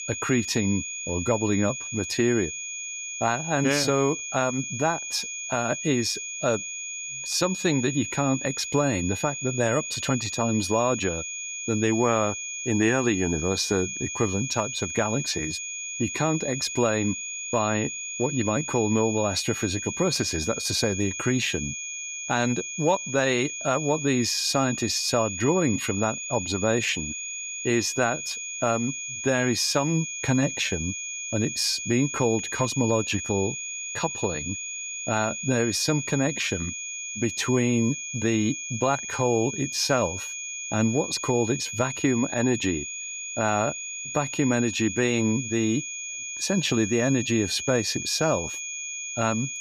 accreting or gobbling up material. Uh, and yeah. so um, that uh, is a, something that you can't explain. The fact that they're up to 20 times larger than they were in the early universe, the equivalent types of galaxies. You can't explain by what you might call normal astrophysical processes. That's to say, the accretion, and what they, uh, what these scientists are drawing from that observation, is that um, there is some connection, and it's being called cosmological coupling. Uh, there is some connection between the black hole itself and what's called its vacuum energy. Uh, vacuum energy being the essentially the energy of space itself um,